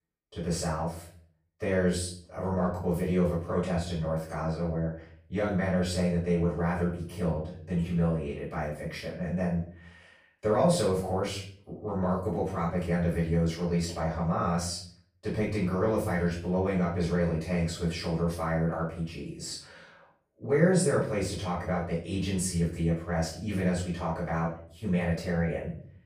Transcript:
to the South. There's a remarkable video of a protest in North Gaza where young men are saying that they would rather be killed than humiliated by eviction. And then there're also, of course, remarkable propaganda videos released by Hamas depicting guerrilla fighters blowing up Israeli tanks with shoulder-fired RPGs. Where is there a place to talk about the agency of the oppressed even as we talk about humanitarian